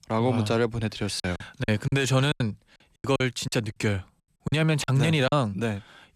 라고 와. 문자를 보내드렸어요 네 근데 저는 이걸 진짜 느껴요 왜냐면 작년이랑 네, 네.